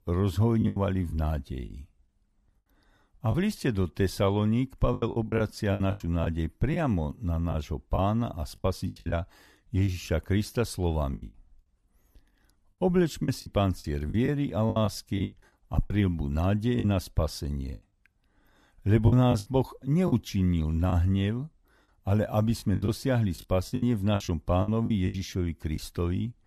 rozhojňovali v nádeji. A v liste do Tesaloník Pavel obracia našu nádej priamo na nášho pána a spasiteľa Ježiša Krista slovami. Oblečme si pancier viery a lásky a prilbu nádeje na spasenie. Lebo nás Boh neučinil na hnev, ale aby sme dosiahli spasenie v našom pánovi Ježišovi Kristovi,